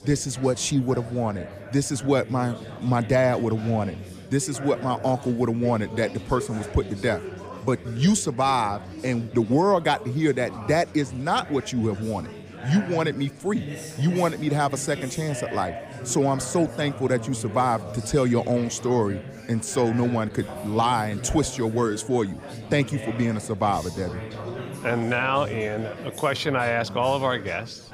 this is what she would have wanted. This is what my, my dad would have wanted. This is what my uncle would have wanted that the person was put to death. But you survived, and the world got to hear that that is not what you have wanted. You wanted me free. You wanted me to have a second chance at life. So I'm so thankful that you survived to tell your own story, and so no one could lie and twist your words for you. Thank you for being a survivor, Debbie. And now in a question I ask all of our guests.